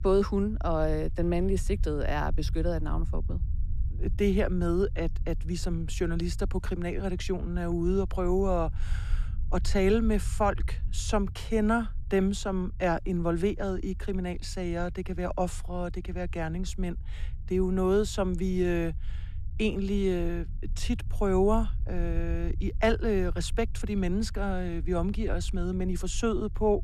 både hun og øh, den mandlige sigtede er beskyttet af navneforbud det her med at at vi som journalister på kriminalredaktionen er ude og prøve at, at tale med folk som kender dem som er involveret i kriminalsager. Det kan være ofre, det kan være gerningsmænd. Det er jo noget, som vi øh, egentlig øh, tit prøver øh, i al øh, respekt for de mennesker, øh, vi omgiver os med, men i forsøget på